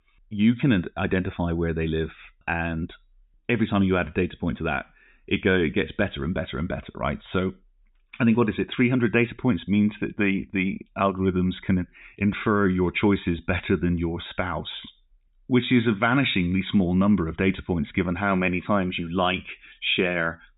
you can identify where they live and every time you add a data point to that, it, go, it gets better and better and better, right? So, I think what is it? Three hundred data points means that the the algorithms can infer your choices better than your spouse, which is a vanishingly small number of data points given how many times you like, share,